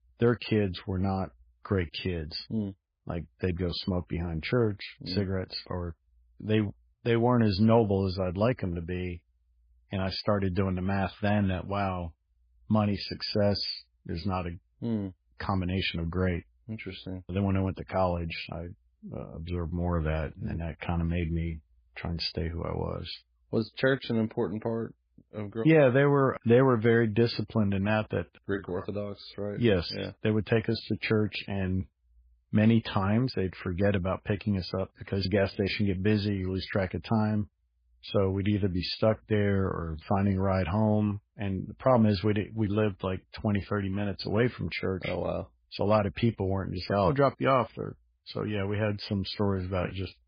Their kids were not great kids. Mm. Like they'd go smoke behind church mm. cigarettes, or they they weren't as noble as I'd like them to be. And I started doing the math then that wow, money success is not a mm. combination of great. Interesting. Then when I went to college, I. Uh, Observed more of that, and that kind of made me try and stay who I was. Was church an important part of growing? Up? Yeah, they were. They were very disciplined in that. that Greek Orthodox, were, right? Yes, yeah. they would take us to church, and many times they'd forget about picking us up because gas station get busy, you lose track of time. So we'd either be stuck there or finding a ride home. And the problem is we we lived like 20, 30 minutes away from church. Oh wow! So a lot of people weren't just yeah. like, "I'll drop you off there." So, yeah, we had some stories about just